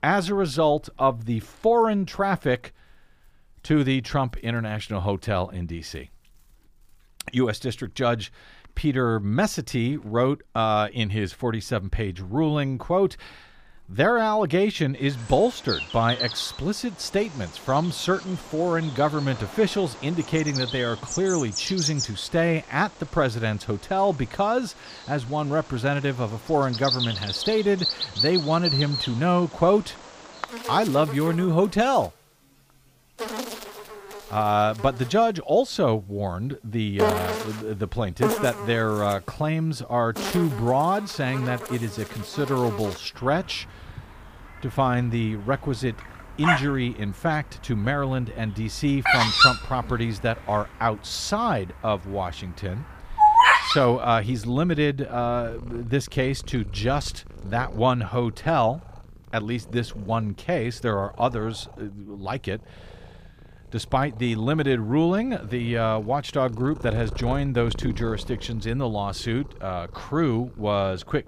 as a result of the foreign traffic. To the Trump International Hotel in DC. U.S. District Judge Peter Messity wrote uh, in his 47-page ruling, quote, their allegation is bolstered by explicit statements from certain foreign government officials indicating that they are clearly choosing to stay at the president's hotel because, as one representative of a foreign government has stated, they wanted him to know, quote, I love your new hotel. Uh, but the judge also warned the uh, the plaintiffs that their uh, claims are too broad, saying that it is a considerable stretch to find the requisite injury in fact, to Maryland and DC from Trump properties that are outside of Washington. So uh, he's limited uh, this case to just that one hotel, at least this one case. There are others like it. Despite the limited ruling, the uh, watchdog group that has joined those two jurisdictions in the lawsuit, uh, Crew, was quick